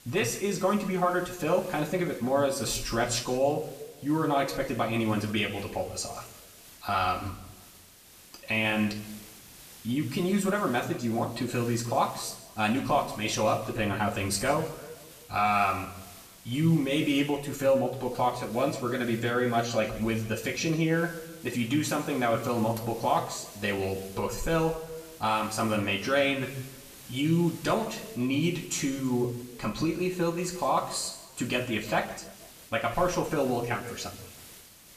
this is going to be harder to fill kind of think of it more as a stretch goal you are not expected by anyone to be able to pull this off um, and you can use whatever method you want to fill these clocks uh, new clocks may show up depending on how things go um, you may be able to fill multiple clocks at once. We're going to be very much like with the fiction here. If you do something that would fill multiple clocks, they will both fill. Um, some of them may drain. You don't need to completely fill these clocks to get the effect. Like a partial fill will count for something.